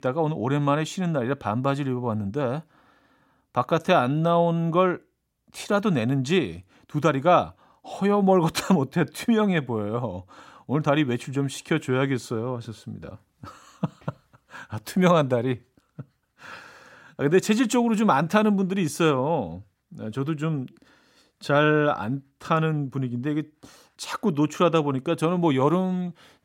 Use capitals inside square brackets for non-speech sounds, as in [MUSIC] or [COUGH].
오늘 오랜만에 쉬는 날이라 반바지를 입어 봤는데 바깥에 안 나온 걸 티라도 내는지 두 다리가 허여멀것다 못해 투명해 보여요. 오늘 다리 매출 좀 시켜 줘야겠어요. 하셨습니다. 아, [LAUGHS] 투명한 다리. 아 [LAUGHS] 근데 체질적으로 좀안 타는 분들이 있어요. 저도 좀 잘안 타는 분위기인데, 이게 자꾸 노출하다 보니까 저는 뭐 여름